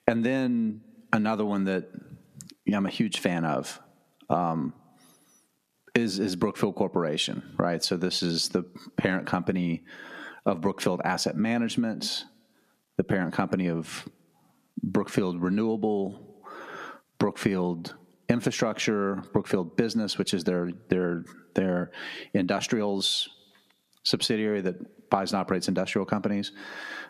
and then another one that you know, i'm a huge fan of um, is is brookfield corporation right so this is the parent company of brookfield asset management the parent company of Brookfield Renewable, Brookfield Infrastructure, Brookfield Business, which is their their their industrials subsidiary that buys and operates industrial companies.